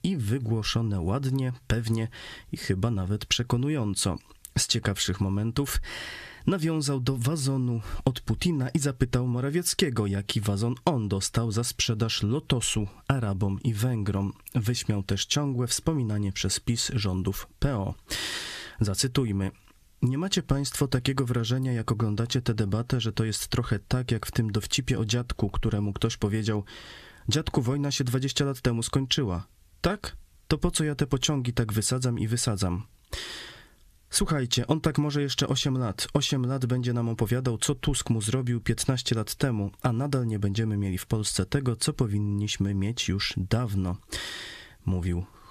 i wygłoszone ładnie, pewnie i chyba nawet przekonująco. Z ciekawszych momentów nawiązał do wazonu od Putina i zapytał Morawieckiego: Jaki wazon on dostał za sprzedaż lotosu Arabom i Węgrom? Wyśmiał też ciągłe wspominanie przez PIS rządów PO. Zacytujmy: Nie macie Państwo takiego wrażenia, jak oglądacie tę debatę, że to jest trochę tak, jak w tym dowcipie o dziadku, któremu ktoś powiedział, Dziadku, wojna się 20 lat temu skończyła, tak? To po co ja te pociągi tak wysadzam i wysadzam? Słuchajcie, on tak może jeszcze 8 lat. 8 lat będzie nam opowiadał, co Tusk mu zrobił 15 lat temu, a nadal nie będziemy mieli w Polsce tego, co powinniśmy mieć już dawno, mówił